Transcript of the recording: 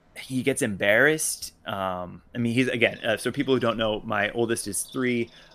he gets embarrassed um i mean he's again uh, so people who don't know my oldest is three